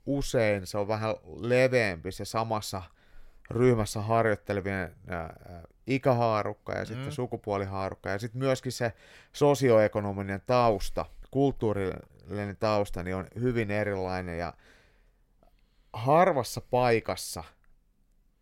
usein se on vähän leveämpi se samassa ryhmässä harjoittelevien ikähaarukka ja mm. sitten sukupuolihaarukka. Ja sitten myöskin se sosioekonominen tausta, kulttuurillinen tausta, niin on hyvin erilainen. Ja harvassa paikassa